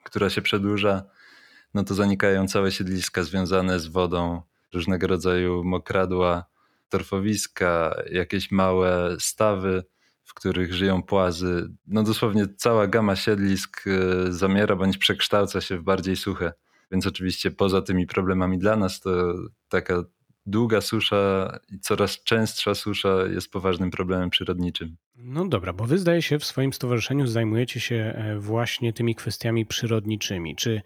która się przedłuża, no to zanikają całe siedliska związane z wodą różnego rodzaju mokradła, torfowiska, jakieś małe stawy. W których żyją płazy, no dosłownie cała gama siedlisk zamiera bądź przekształca się w bardziej suche. Więc oczywiście poza tymi problemami dla nas, to taka długa susza i coraz częstsza susza jest poważnym problemem przyrodniczym. No dobra, bo Wy zdaje się, w swoim stowarzyszeniu zajmujecie się właśnie tymi kwestiami przyrodniczymi. Czy